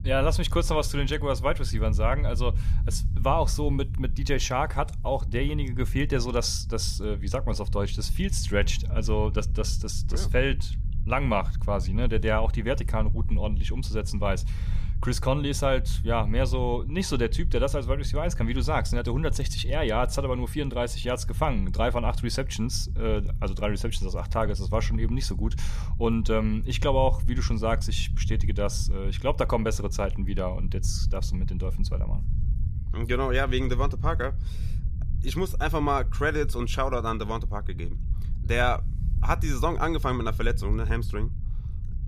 Ja, lass mich kurz noch was zu den Jack- was Wide-Receivern sagen. Also, es war auch so, mit, mit DJ Shark hat auch derjenige gefehlt, der so das, das wie sagt man es auf Deutsch, das Field-Stretched, also das, das, das, das, das ja. Feld lang macht quasi, ne? der, der auch die vertikalen Routen ordentlich umzusetzen weiß. Chris Conley ist halt, ja, mehr so, nicht so der Typ, der das als wirklich Recovery weiß kann, wie du sagst. Und er hatte 160 r yards hat aber nur 34 Yards gefangen. Drei von acht Receptions, äh, also drei Receptions aus acht Tages, das war schon eben nicht so gut. Und ähm, ich glaube auch, wie du schon sagst, ich bestätige das, äh, ich glaube, da kommen bessere Zeiten wieder und jetzt darfst du mit den Dolphins weitermachen. Genau, ja, wegen Devonta Parker. Ich muss einfach mal Credits und Shoutout an Devonta Parker geben. Der hat die Saison angefangen mit einer Verletzung, ne, Hamstring,